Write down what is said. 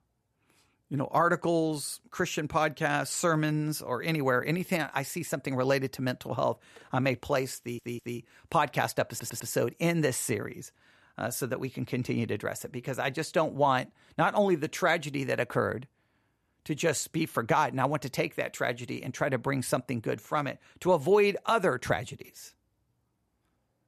you know, articles, Christian podcasts, sermons, or anywhere, anything I see something related to mental health, I may place the podcast episode in this series. Uh, so that we can continue to address it. Because I just don't want not only the tragedy that occurred to just be forgotten, I want to take that tragedy and try to bring something good from it to avoid other tragedies.